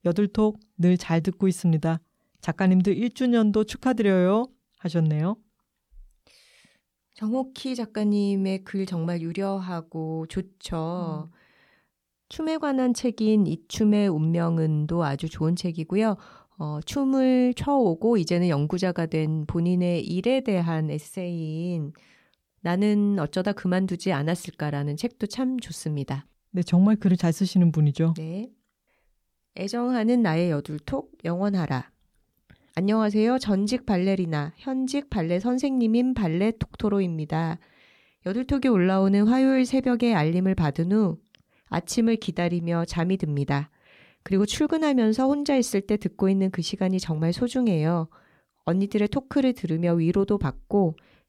여들톡 늘잘 듣고 있습니다. 작가님들 1주년도 축하드려요 하셨네요. 정옥희 작가님의 글 정말 유려하고 좋죠. 음. 춤에 관한 책인 이 춤의 운명은도 아주 좋은 책이고요. 어, 춤을 춰오고 이제는 연구자가 된 본인의 일에 대한 에세이인 나는 어쩌다 그만두지 않았을까라는 책도 참 좋습니다. 네, 정말 글을 잘 쓰시는 분이죠. 네. 애정하는 나의 여둘톡, 영원하라. 안녕하세요. 전직 발레리나, 현직 발레 선생님인 발레 톡토로입니다 여둘톡이 올라오는 화요일 새벽에 알림을 받은 후 아침을 기다리며 잠이 듭니다. 그리고 출근하면서 혼자 있을 때 듣고 있는 그 시간이 정말 소중해요. 언니들의 토크를 들으며 위로도 받고,